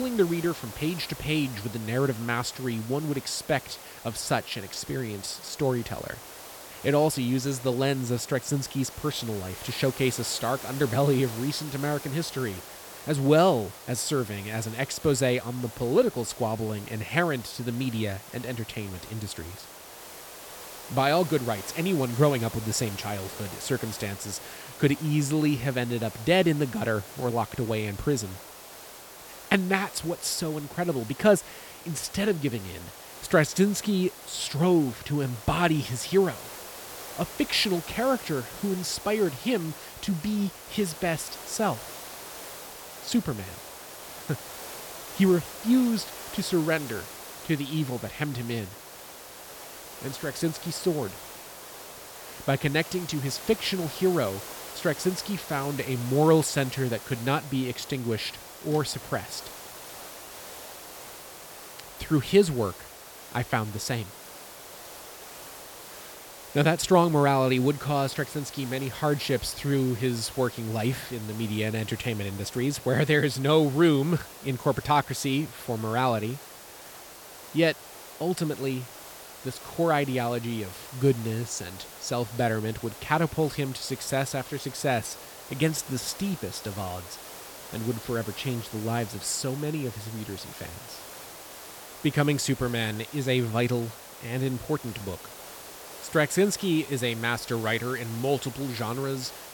the reader from page to page with the narrative mastery one would expect of such an experienced storyteller. It also uses the lens of Straczynski's personal life to showcase a stark underbelly of recent American history, as well as serving as an expose on the political squabbling inherent to the media and entertainment industries. By all good rights, anyone growing up with the same childhood circumstances could easily have ended up dead in the gutter or locked away in prison. And that's what's so incredible, because instead of giving in, Straczynski strove to embody his hero, a fictional character who inspired him to be his best self Superman. he refused to surrender to the evil that hemmed him in. And Straczynski soared. By connecting to his fictional hero, Straczynski found a moral center that could not be extinguished or suppressed. Through his work, I found the same. Now, that strong morality would cause Straczynski many hardships through his working life in the media and entertainment industries, where there is no room in corporatocracy for morality. Yet, ultimately, this core ideology of goodness and self-betterment would catapult him to success after success against the steepest of odds and would forever change the lives of so many of his readers and fans. Becoming Superman is a vital and important book. Straczynski is a master writer in multiple genres,